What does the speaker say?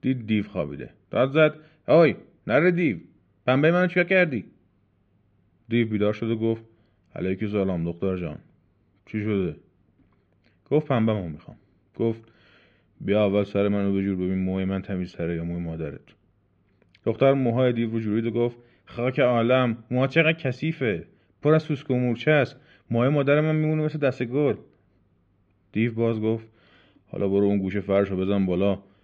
دید دیو خوابیده داد زد اوی نره دیو پنبه ای منو چیکار کردی دیو بیدار شد و گفت که زالام دختر جان چی شده گفت پنبه منو میخوام گفت بیا اول سر منو بجور ببین موی من تمیز تره یا موی مادرت دختر موهای دیو رو جورید و گفت خاک عالم موها چقدر پر از سوسک است ماه مادر من میمونه مثل دست گل دیو باز گفت حالا برو اون گوشه فرش رو بزن بالا